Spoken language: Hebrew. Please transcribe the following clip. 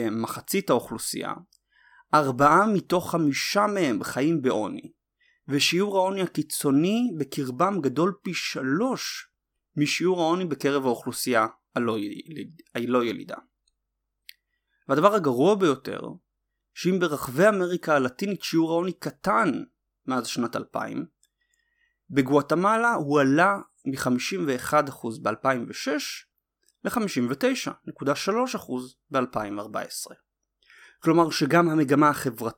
האוכלוסייה ארבעה מתוך חמישה מהם חיים בעוני ושיעור העוני הקיצוני בקרבם גדול פי שלוש משיעור העוני בקרב האוכלוסייה הלא, יליד... הלא ילידה והדבר הגרוע ביותר שאם ברחבי אמריקה הלטינית שיעור העוני קטן מאז שנת אלפיים בגואטמלה הוא עלה מ-51% ב-2006 ל-59.3% ב-2014. כלומר שגם המגמה